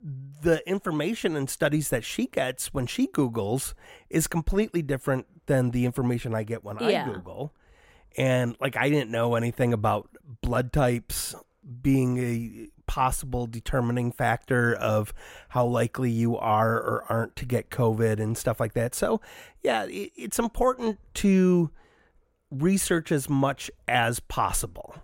the information and studies that she gets when she googles is completely different than the information I get when yeah. I Google. And like I didn't know anything about blood types being a Possible determining factor of how likely you are or aren't to get COVID and stuff like that. So, yeah, it, it's important to research as much as possible